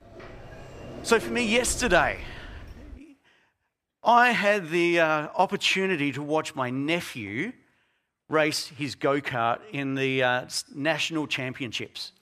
so, for me, yesterday, I had the uh, opportunity to watch my nephew race his go kart in the uh, national championships